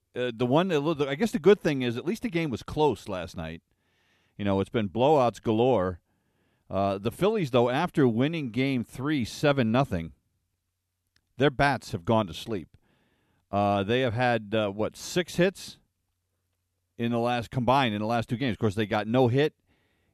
the one i guess the good thing is at least the game was close last night you know it's been blowouts galore uh, the phillies though after winning game three seven nothing their bats have gone to sleep uh, they have had uh, what six hits in the last combined in the last two games of course they got no hit